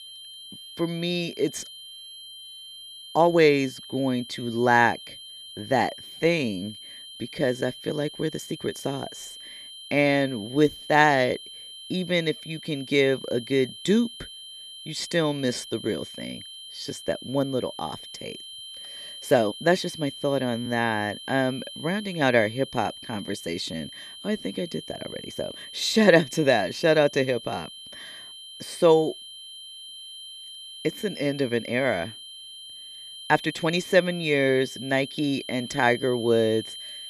for me, it's always going to lack that thing because I feel like we're the secret sauce. And with that, even if you can give a good dupe. You still miss the real thing. It's just that one little off tape. So that's just my thought on that. Um, rounding out our hip-hop conversation. Oh, I think I did that already. So shout out to that. Shout out to hip hop. So it's an end of an era. After 27 years, Nike and Tiger Woods